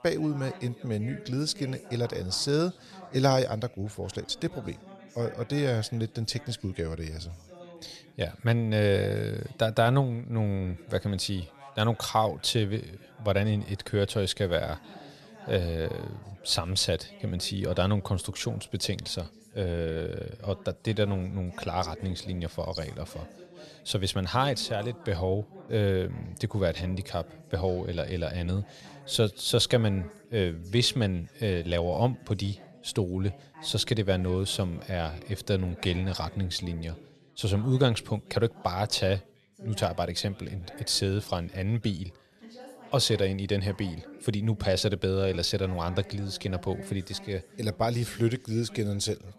bagud med, enten med en ny glideskinne eller et andet sæde? Eller har I andre gode forslag til det problem? Og det er sådan lidt den tekniske udgave af det altså. Ja, men øh, der, der er nogle, nogle hvad kan man sige der er nogle krav til hvordan et køretøj skal være øh, sammensat kan man sige og der er nogle konstruktionsbetingelser øh, og der det er der er nogle nogle klare retningslinjer for og regler for. Så hvis man har et særligt behov øh, det kunne være et handicap behov eller eller andet så så skal man øh, hvis man øh, laver om på de stole, så skal det være noget, som er efter nogle gældende retningslinjer. Så som udgangspunkt kan du ikke bare tage, nu tager jeg bare et eksempel, et, et sæde fra en anden bil, og sætter ind i den her bil, fordi nu passer det bedre, eller sætter nogle andre glideskinner på, fordi det skal... Eller bare lige flytte glideskinnerne selv.